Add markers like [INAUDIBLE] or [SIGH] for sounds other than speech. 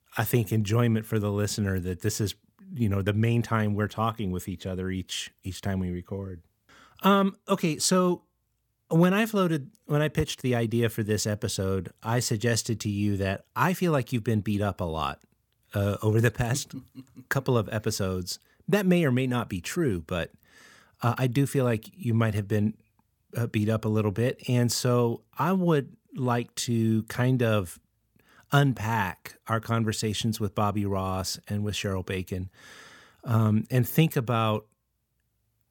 I think, enjoyment for the listener that this is, you know, the main time we're talking with each other each each time we record. Um, okay, so when I floated when I pitched the idea for this episode, I suggested to you that I feel like you've been beat up a lot uh, over the past [LAUGHS] couple of episodes. That may or may not be true, but uh, I do feel like you might have been uh, beat up a little bit, and so I would. Like to kind of unpack our conversations with Bobby Ross and with Cheryl Bacon, um, and think about